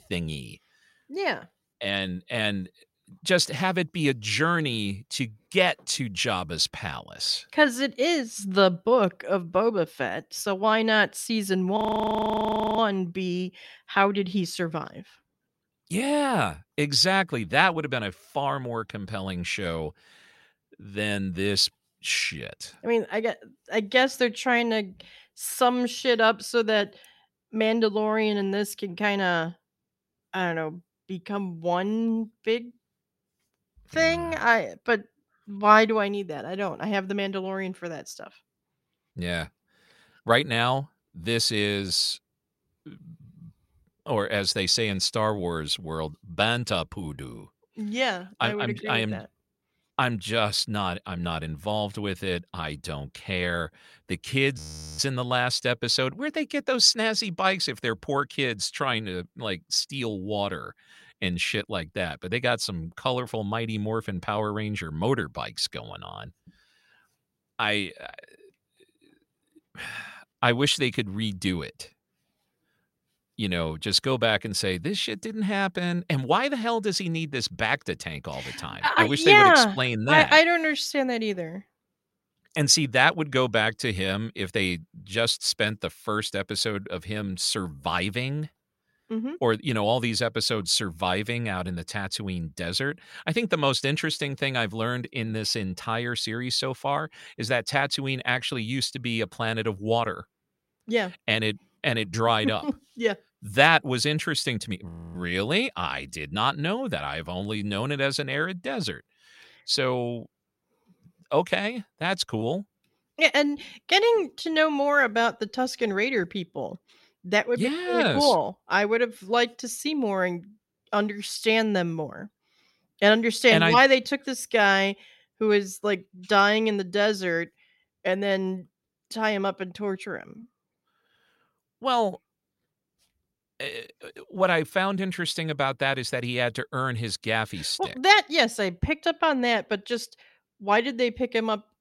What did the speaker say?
thingy. Yeah. And and just have it be a journey to get to Jabba's palace. Cuz it is the book of Boba Fett, so why not season 1 be how did he survive? Yeah, exactly. That would have been a far more compelling show than this shit. I mean, I get I guess they're trying to some shit up so that Mandalorian and this can kind of, I don't know, become one big thing. I, but why do I need that? I don't. I have the Mandalorian for that stuff. Yeah. Right now, this is, or as they say in Star Wars world, Banta Pudu. Yeah. I I, I'm, I'm. Am- I'm just not. I'm not involved with it. I don't care. The kids in the last episode—where'd they get those snazzy bikes? If they're poor kids trying to like steal water and shit like that, but they got some colorful Mighty Morphin Power Ranger motorbikes going on. I. I wish they could redo it. You know, just go back and say, This shit didn't happen. And why the hell does he need this back to tank all the time? Uh, I wish yeah. they would explain that. I, I don't understand that either. And see, that would go back to him if they just spent the first episode of him surviving. Mm-hmm. Or, you know, all these episodes surviving out in the Tatooine Desert. I think the most interesting thing I've learned in this entire series so far is that Tatooine actually used to be a planet of water. Yeah. And it and it dried up. yeah. That was interesting to me really. I did not know that I've only known it as an arid desert. So okay, that's cool. Yeah, and getting to know more about the Tuscan Raider people that would yes. be really cool. I would have liked to see more and understand them more and understand and why I, they took this guy who is like dying in the desert and then tie him up and torture him. Well, what i found interesting about that is that he had to earn his gaffy stick. Well, that yes, i picked up on that, but just why did they pick him up